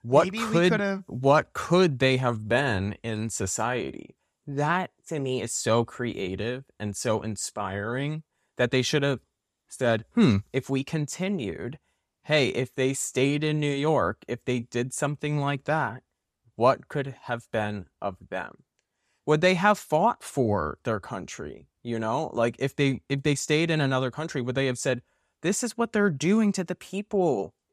What could, what could they have been in society? That to me is so creative and so inspiring that they should have said, hmm, if we continued, hey, if they stayed in New York, if they did something like that, what could have been of them? Would they have fought for their country, you know like if they if they stayed in another country, would they have said, "This is what they're doing to the people mm.